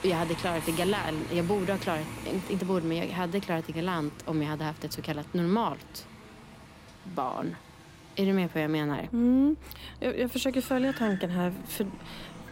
Jag hade klarat det galant om jag hade haft ett så kallat normalt barn. Är du med på vad jag menar? Mm. Jag, jag försöker följa tanken här. För